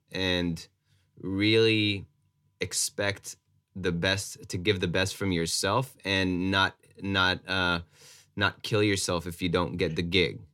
and really expect the best to give the best from yourself and not not uh, not kill yourself if you don't get the gig